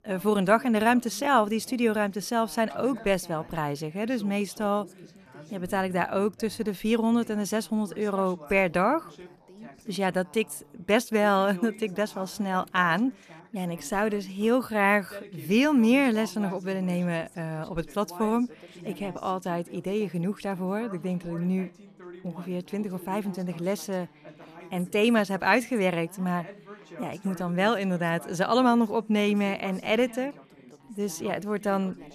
uh, voor een dag. En de ruimte zelf, die studioruimte zelf, zijn ook best wel prijzig. Hè? Dus meestal ja, betaal ik daar ook tussen de 400 en de 600 euro per dag. Dus ja, dat tikt best wel, dat tikt best wel snel aan. Ja, en ik zou dus heel graag veel meer lessen nog op willen nemen uh, op het platform. Ik heb altijd ideeën genoeg daarvoor. Ik denk dat ik nu ongeveer 20 of 25 lessen en thema's heb uitgewerkt. Maar ja, ik moet dan wel inderdaad ze allemaal nog opnemen en editen. Dus ja, het wordt dan,